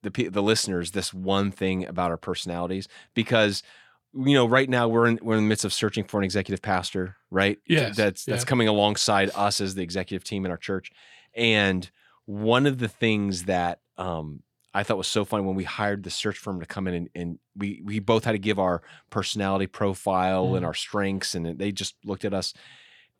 the, the the the listeners this one thing about our personalities because you know right now we're in we're in the midst of searching for an executive pastor right yeah that's that's yeah. coming alongside us as the executive team in our church and one of the things that um, i thought was so funny when we hired the search firm to come in and, and we we both had to give our personality profile mm-hmm. and our strengths and they just looked at us